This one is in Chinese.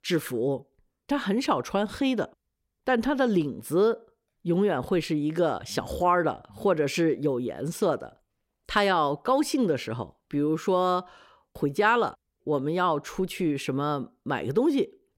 制服，他很少穿黑的。但他的领子永远会是一个小花的，或者是有颜色的。他要高兴的时候，比如说回家了，我们要出去什么买个东西